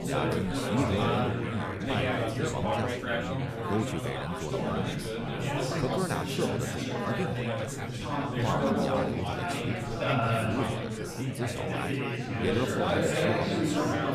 俩人习得文武艺，卖与帝王家，都去给人做了谋士。可哥俩伺候的主子并不一样。鲍叔牙留在了齐国，辅佐的是公子小白，也就是后来的齐桓公